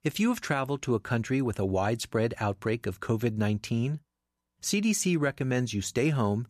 If you have traveled to a country with a widespread outbreak of COVID-19, CDC recommends you stay home